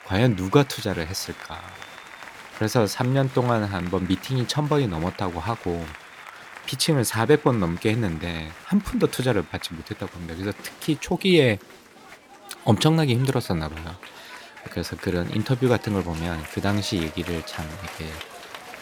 과연 누가 투자를 했을까. 그래서 3년 동안 한번 미팅이 1000번이 넘었다고 하고 피칭을 400번 넘게 했는데 한푼도 투자를 받지 못했다고 합니다. 그래서 특히 초기에 엄청나게 힘들었었나 봐요. 그래서 그런 인터뷰 같은 걸 보면 그 당시 얘기를 참 이게